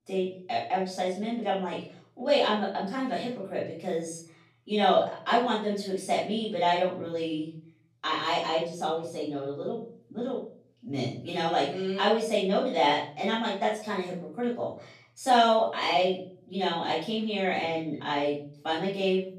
date average men, but I'm like, wait, I'm a, I'm kind of a hypocrite because, you know, I want them to accept me, but I don't really. I I, I just always say no to little little men, you know, mm-hmm. like I always say no to that, and I'm like, that's kind of hypocritical. So I, you know, I came here and I finally gave.